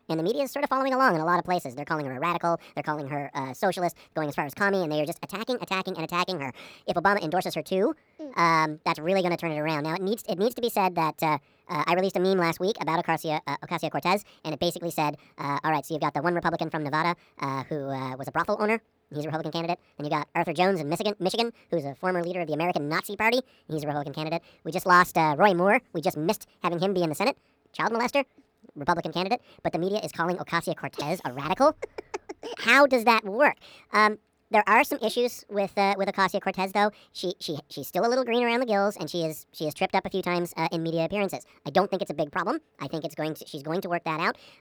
and the media is sort of following along in a lot of places. They're calling her a radical. They're calling her a uh, socialist, going as far as commie, and they are just attacking, attacking, and attacking her. If Obama endorses her too, mm. um, that's really going to turn it around. Now, it needs it needs to be said that uh, uh, I released a meme last week about Ocasio uh, Cortez, and it basically said, uh, all right, so you've got the one Republican from Nevada uh, who uh, was a brothel owner. And he's a Republican candidate. Then you've got Arthur Jones in Michigan, Michigan who's a former leader of the American Nazi Party. And he's a Republican candidate. We just lost uh, Roy Moore. We just missed having him be in the Senate. Child molester, Republican candidate. But the media is calling Ocasio Cortez a radical. How does that work? Um, there are some issues with uh, with Acacia Cortez, though. she she she's still a little green around the gills and she is she has tripped up a few times uh, in media appearances. I don't think it's a big problem. I think it's going to she's going to work that out.